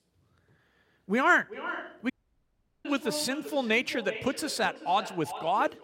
We aren't. We with a sinful nature that puts us at odds with God.